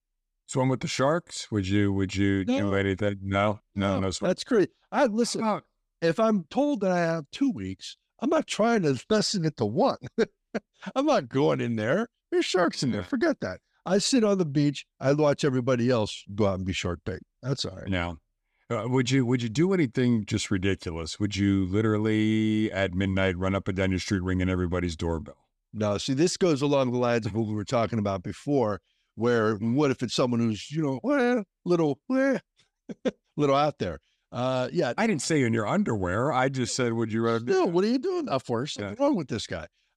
Swim with the sharks? Would you would you do no. anything? You know, no, no, no, no that's crazy. I listen about, if I'm told that I have two weeks, I'm not trying to in it to one. I'm not going in there. There's sharks in there. Forget that. I sit on the beach, I watch everybody else go out and be short picked. That's all right. Now uh, would you would you do anything just ridiculous? Would you literally at midnight run up and down your street ringing everybody's doorbell? No, see this goes along the lines of what we were talking about before, where what if it's someone who's, you know, well, little well, little out there. Uh yeah. I didn't say in your underwear. I just yeah. said would you rather be No, what are you doing that for something yeah. wrong with this guy? Uh,